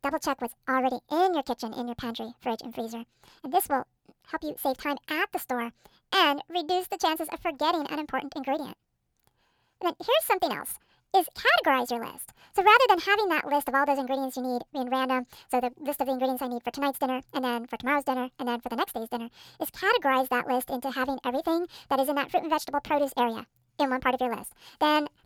Double check what's already in your kitchen, in your pantry, fridge, and freezer. And this will help you save time at the store and reduce the chances of forgetting an important ingredient. And then here's something else. Is categorize your list. So rather than having that list of all those ingredients you need in random. So the list of the ingredients I need for tonight's dinner and then for tomorrow's dinner and then for the next day's dinner, is categorize that list into having everything that is in that fruit and vegetable produce area in one part of your list. Then